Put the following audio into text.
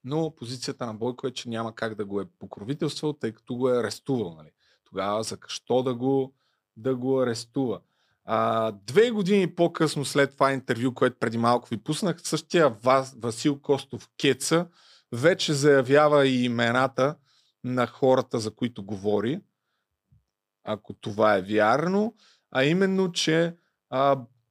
но позицията на Бойко е, че няма как да го е покровителствал, тъй като го е арестувал, нали? тогава защо да го, да го арестува? А, две години по-късно след това интервю, което преди малко ви пуснах, същия Вас, Васил Костов Кеца вече заявява и имената на хората, за които говори, ако това е вярно, а именно, че а,